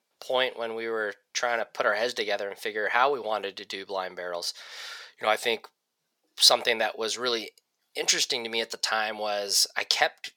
point when we were trying to put our heads together and figure out how we wanted to do blind barrels. You know, I think something that was really interesting to me at the time was I kept